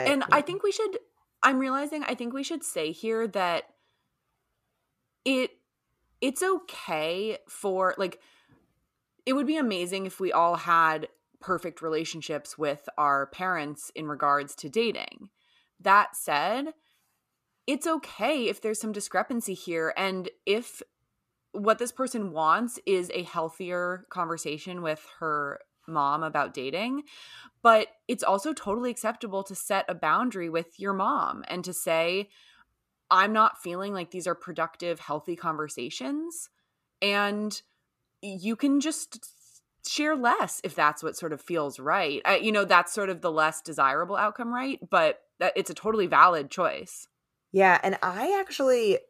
and yeah. I think we should, I'm realizing, I think we should say here that it it's okay for like it would be amazing if we all had perfect relationships with our parents in regards to dating that said it's okay if there's some discrepancy here and if what this person wants is a healthier conversation with her mom about dating but it's also totally acceptable to set a boundary with your mom and to say I'm not feeling like these are productive, healthy conversations. And you can just share less if that's what sort of feels right. I, you know, that's sort of the less desirable outcome, right? But it's a totally valid choice. Yeah. And I actually